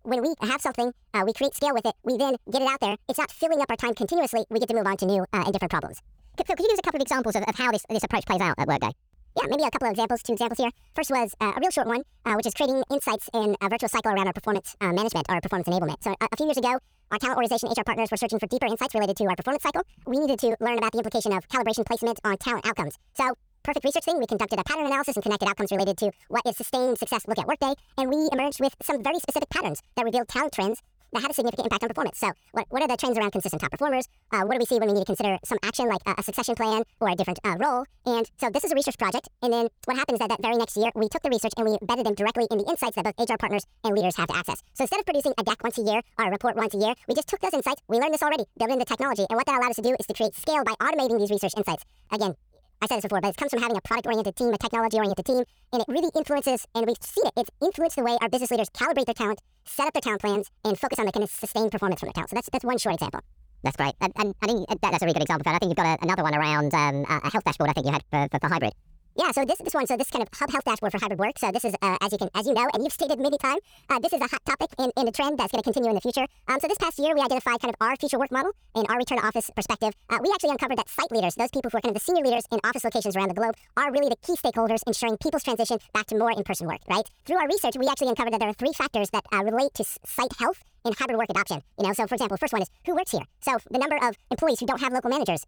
when we have something uh, we create scale with it, we then get it out there. It's not filling up our time continuously. we get to move on to new uh, and different problems. Could, Phil, could you give us a couple of examples of, of how this this approach plays out at workday? Yeah, maybe a couple of examples, two examples here. First was uh, a real short one, uh, which is creating insights in a virtual cycle around our performance uh, management, or performance enablement. So a, a few years ago, our talent organization HR partners were searching for deeper insights related to our performance cycle. We needed to learn about the implication of calibration placement on talent outcomes. So, perfect research thing, we conducted a pattern analysis and connected outcomes related to what is sustained success look at Workday, and we emerged with some very specific patterns that revealed talent trends that had a significant impact on performance. So, what what are the trends around consistent top performers? Uh, what do we see when we need to consider some action like uh, a succession plan or a different uh, role? And so, this is a research project. And then, what happens is that that very next year, we took the research and we embedded them directly in the insights that both HR partners and leaders have to access. So, instead of producing a deck once a year or a report once a year, we just took those insights. We learned this already, built into technology. And what that allowed us to do is to create scale by automating these research insights. Again, I said this before, but it comes from having a product-oriented team, a technology-oriented team, and it really influences. And we've seen it; it's influenced the way our business leaders calibrate their talent, set up their talent plans, and focus on the kind of sustained performance from their talent. So that's that's one short example. That's great, and, and I think that, that's a really good example, Phil. I think you've got a, another one around um, a health dashboard. I think you had for, for, for hybrid. Yeah. So this this one. So this kind of hub health dashboard for hybrid work. So this is uh, as you can as you know, and you've stated many time, uh, this is a hot topic and and a trend that's going to continue in the future. Um, so this past year, we identified kind of our future work model and our return to office perspective. Uh, we actually uncovered that site leaders, those people who are kind of the senior leaders in office locations around the globe are really the key stakeholders ensuring people's transition back to more in-person work right through our research we actually uncovered that there are three factors that uh, relate to site health in hybrid work adoption you know so for example first one is who works here so the number of employees who don't have local managers